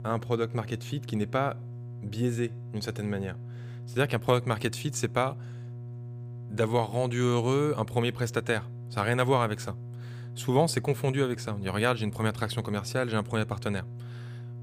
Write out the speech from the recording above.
à un product market fit qui n'est pas biaisé d'une certaine manière. C'est-à-dire qu'un product market fit, c'est pas d'avoir rendu heureux un premier prestataire. Ça n'a rien à voir avec ça. Souvent, c'est confondu avec ça. On dit Regarde, j'ai une première traction commerciale, j'ai un premier partenaire.